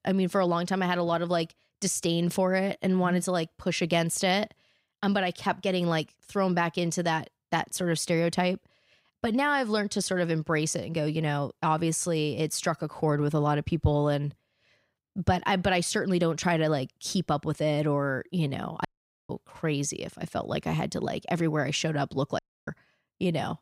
I mean, for a long time I had a lot of like disdain for it and wanted to like push against it. Um but I kept getting like thrown back into that that sort of stereotype. But now I've learned to sort of embrace it and go, you know, obviously it struck a chord with a lot of people. And, but I, but I certainly don't try to like keep up with it or, you know, crazy if I felt like I had to like everywhere I showed up look like you know.